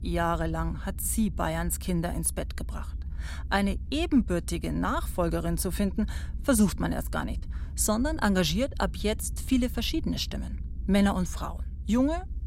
Jahre lang hat sie Bayerns Kinder ins Bett gebracht. Eine ebenbürtige Nachfolgerin zu finden, versucht man erst gar nicht, sondern engagiert ab jetzt viele verschiedene Stimmen: Männer und Frauen, Junge